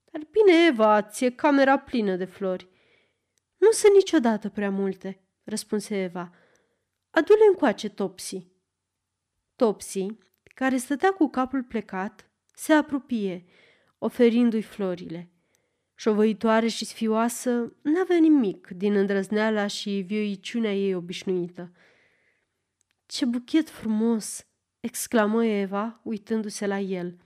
Bine, Eva, ți camera plină de flori." Nu sunt niciodată prea multe," răspunse Eva. Adu-le încoace, Topsy." Topsy, care stătea cu capul plecat, se apropie, oferindu-i florile. Șovăitoare și sfioasă, n-avea nimic din îndrăzneala și vioiciunea ei obișnuită. Ce buchet frumos!" exclamă Eva, uitându-se la el